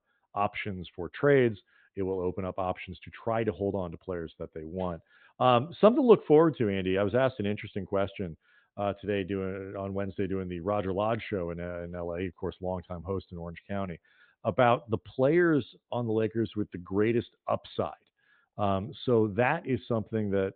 options for trades. It will open up options to try to hold on to players that they want. Um, something to look forward to, Andy. I was asked an interesting question. Uh, today doing on Wednesday doing the Roger Lodge show in uh, in L.A. Of course, longtime host in Orange County about the players on the Lakers with the greatest upside. Um, so that is something that